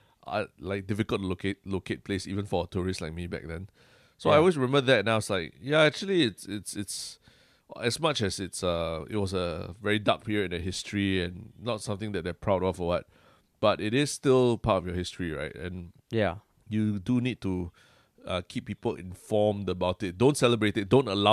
uh, like difficult to locate, locate place even for tourists like me back then. So yeah. I always remember that and I was like, Yeah, actually it's it's it's as much as it's uh it was a very dark period in the history and not something that they're proud of or what, but it is still part of your history, right? And yeah, you do need to uh, keep people informed about it. Don't celebrate it. Don't